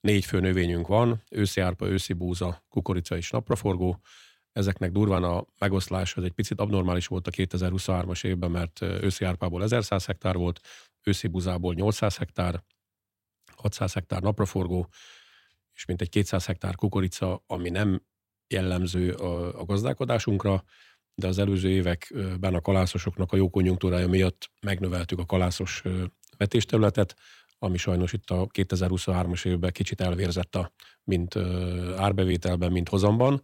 négy fő növényünk van, őszi árpa, őszi búza, kukorica és napraforgó. Ezeknek durván a megoszlás az egy picit abnormális volt a 2023-as évben, mert őszi árpából 1100 hektár volt, őszi búzából 800 hektár, 600 hektár napraforgó, és mint egy 200 hektár kukorica, ami nem jellemző a, a gazdálkodásunkra, de az előző években a kalászosoknak a jó konjunktúrája miatt megnöveltük a kalászos vetésterületet ami sajnos itt a 2023-as évben kicsit elvérzett a mint árbevételben, mint hozamban.